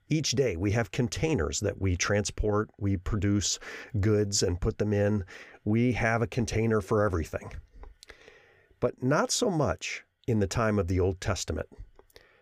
Each day we have containers that we transport, we produce goods and put them in. We have a container for everything. But not so much in the time of the Old Testament,